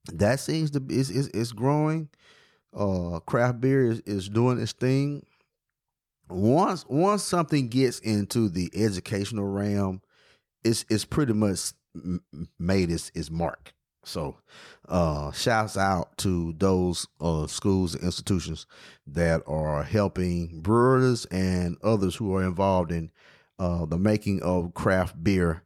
that seems to be it's, it's, it's growing uh craft beer is is doing its thing once once something gets into the educational realm it's it's pretty much made its, its mark so uh shouts out to those uh schools and institutions that are helping brewers and others who are involved in uh the making of craft beer uh